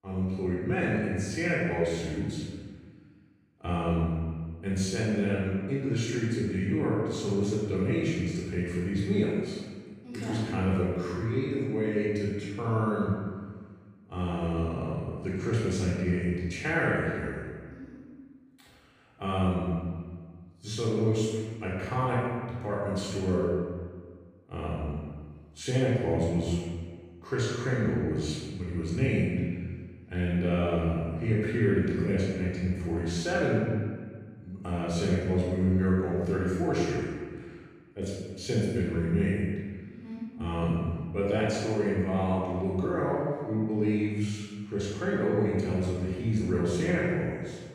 unemployed men in Santa Claus suits um, and send them into the streets of New York to solicit donations to pay for these meals, okay. which was kind of a creative way to turn uh, the Christmas idea into charity here. Mm-hmm. Um, so the most Iconic department store um, Santa Claus was Chris Kringle, was what he was named. And uh, he appeared in the classic 1947 uh, Santa Claus movie Miracle on 34th Street. That's since been remade. Mm-hmm. Um, but that story involved a little girl who believes Chris Kringle when he tells her that he's the real Santa Claus.